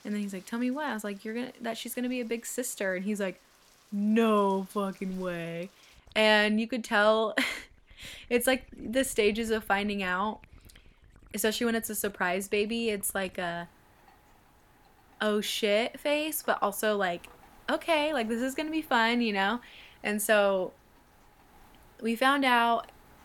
And then he's like, Tell me what? I was like, You're gonna that she's gonna be a big sister. And he's like, No fucking way. And you could tell it's like the stages of finding out, especially when it's a surprise baby, it's like a oh shit face, but also like, okay, like this is gonna be fun, you know? And so we found out